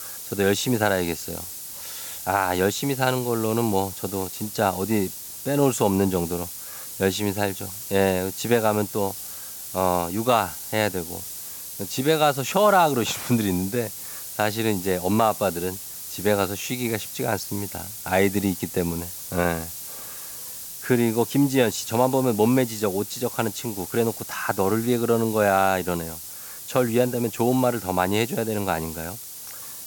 저도 열심히 살아야겠어요. 아, 열심히 사는 걸로는 뭐 저도 진짜 어디 빼놓을 수 없는 정도로 열심히 살죠. 예, 집에 가면 또, 어, 육아 해야 되고. 집에 가서 쉬어라 그러시는 분들이 있는데 사실은 이제 엄마 아빠들은 집에 가서 쉬기가 쉽지가 않습니다. 아이들이 있기 때문에. 예. 그리고 김지현 씨 저만 보면 몸매 지적, 옷 지적하는 친구 그래 놓고 다 너를 위해 그러는 거야 이러네요. 저를 위한다면 좋은 말을 더 많이 해 줘야 되는 거 아닌가요?